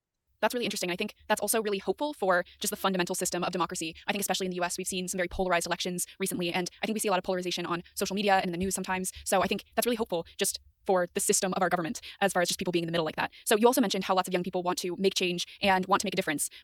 that's really interesting and i think that's also really hopeful for just the fundamental system of democracy i think especially in the us we've seen some very polarized elections recently and i think we see a lot of polarization on social media and in the news sometimes so i think that's really hopeful just for the system of our government as far as just people being in the middle like that so you also mentioned how lots of young people want to make change and want to make a difference